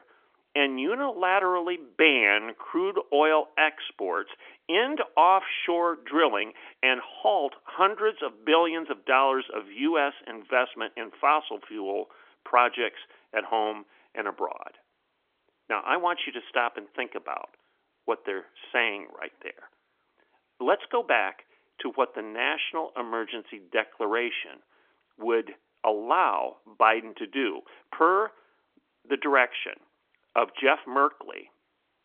And unilaterally ban crude oil exports, end offshore drilling, and halt hundreds of billions of dollars of US investment in fossil fuel projects at home and abroad. Now, I want you to stop and think about what they're saying right there. Let's go back to what the National Emergency Declaration would allow Biden to do, per the direction. Of Jeff Merkley